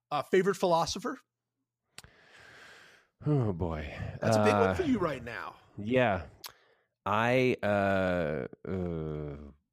favorite philosopher? Oh boy, that's a big uh, one for you right now. Yeah. I, uh, uh